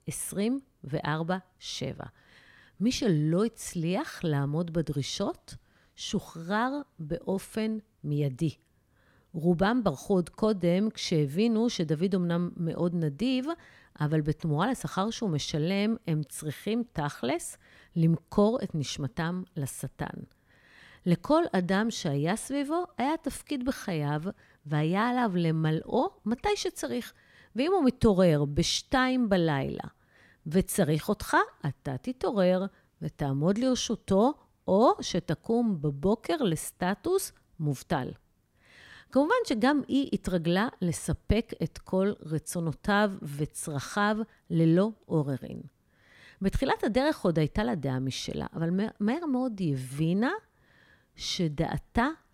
24/7. מי שלא הצליח לעמוד בדרישות, שוחרר באופן מיידי. רובם ברחו עוד קודם כשהבינו שדוד אמנם מאוד נדיב, אבל בתמורה לשכר שהוא משלם, הם צריכים תכלס למכור את נשמתם לשטן. לכל אדם שהיה סביבו היה תפקיד בחייו והיה עליו למלאו מתי שצריך. ואם הוא מתעורר בשתיים בלילה וצריך אותך, אתה תתעורר ותעמוד לרשותו, או שתקום בבוקר לסטטוס מובטל. כמובן שגם היא התרגלה לספק את כל רצונותיו וצרכיו ללא עוררין. בתחילת הדרך עוד הייתה לה דעה משלה, אבל מהר מאוד היא הבינה שדעתה